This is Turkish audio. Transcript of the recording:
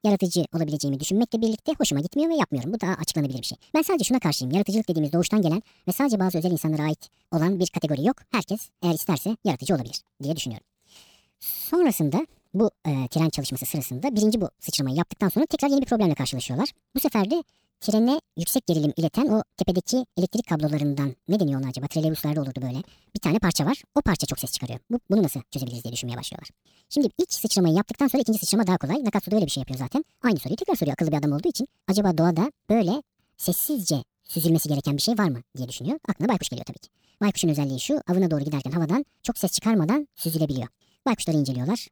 Yaratıcı olabileceğimi düşünmekle birlikte hoşuma gitmiyor ve yapmıyorum. Bu daha açıklanabilir bir şey. Ben sadece şuna karşıyım. Yaratıcılık dediğimiz doğuştan gelen ve sadece bazı özel insanlara ait olan bir kategori yok. Herkes eğer isterse yaratıcı olabilir diye düşünüyorum. Sonrasında bu e, tren çalışması sırasında birinci bu sıçramayı yaptıktan sonra tekrar yeni bir problemle karşılaşıyorlar. Bu sefer de trene yüksek gerilim ileten o tepedeki elektrik kablolarından ne deniyor ona acaba? Trelevuslarda olurdu böyle bir tane parça var. O parça çok ses çıkarıyor. Bu, bunu nasıl çözebiliriz diye düşünmeye başlıyorlar. Şimdi ilk sıçramayı yaptıktan sonra ikinci sıçrama daha kolay. Nakatsu da öyle bir şey yapıyor zaten. Aynı soruyu tekrar soruyor akıllı bir adam olduğu için. Acaba doğada böyle sessizce süzülmesi gereken bir şey var mı diye düşünüyor. Aklına baykuş geliyor tabii ki. Baykuşun özelliği şu avına doğru giderken havadan çok ses çıkarmadan süzülebiliyor. Baykuşları inceliyorlar.